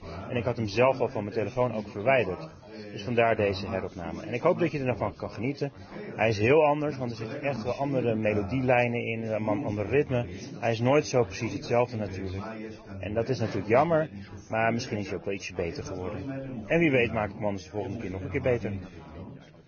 En ik had hem zelf al van mijn telefoon ook verwijderd. Dus vandaar deze heropname. En ik hoop dat je er ervan kan genieten. Hij is heel anders, want er zitten echt wel andere melodielijnen in, een ander ritme. Hij is nooit zo precies hetzelfde natuurlijk. En dat is natuurlijk jammer, maar misschien is hij ook wel ietsje beter geworden. En wie weet maak ik hem anders de volgende keer nog een keer beter.